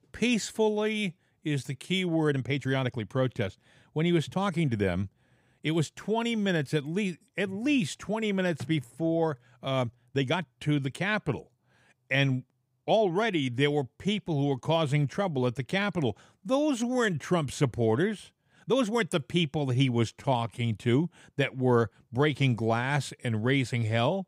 Peacefully is the key word, and patriotically protest. When he was talking to them, it was twenty minutes at least at least twenty minutes before uh, they got to the Capitol, and. Already, there were people who were causing trouble at the Capitol. Those weren't Trump supporters. Those weren't the people that he was talking to that were breaking glass and raising hell.